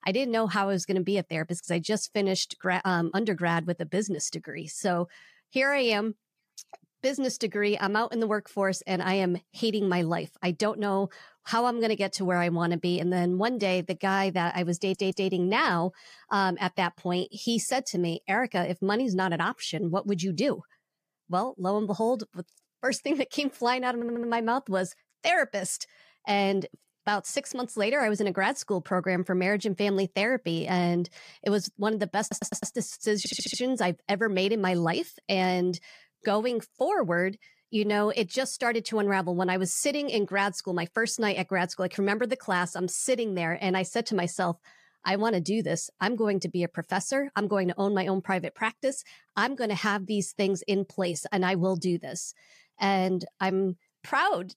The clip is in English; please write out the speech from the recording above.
I didn't know how I was going to be a therapist because I just finished gra- um, undergrad with a business degree. So here I am business degree i'm out in the workforce and i am hating my life i don't know how i'm going to get to where i want to be and then one day the guy that i was dating now um, at that point he said to me erica if money's not an option what would you do well lo and behold the first thing that came flying out of my mouth was therapist and about six months later i was in a grad school program for marriage and family therapy and it was one of the best decisions i've ever made in my life and going forward you know it just started to unravel when i was sitting in grad school my first night at grad school i can remember the class i'm sitting there and i said to myself i want to do this i'm going to be a professor i'm going to own my own private practice i'm going to have these things in place and i will do this and i'm proud